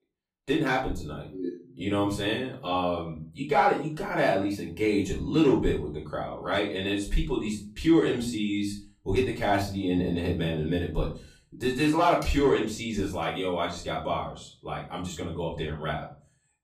Didn't happen tonight. Yeah. You know what I'm saying? Um You got it. You got to at least engage a little bit with the crowd, right? And there's people these pure MCs. We'll get to Cassidy and, and the Hitman in a minute, but there's, there's a lot of pure MCs that's like, yo, I just got bars. Like, I'm just going to go up there and rap.